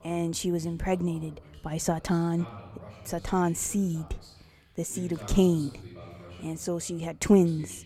and she was impregnated by satan satan's seed the seed of cain and so she had twins